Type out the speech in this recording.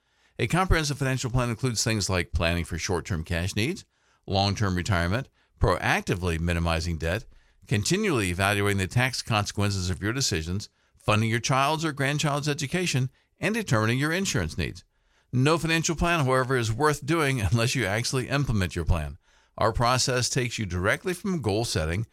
A comprehensive financial plan includes things like planning for short term cash needs, long term retirement, proactively minimizing debt, continually evaluating the tax consequences of your decisions, funding your child's or grandchild's education, and determining your insurance needs. No financial plan, however, is worth doing unless you actually implement your plan. Our process takes you directly from goal setting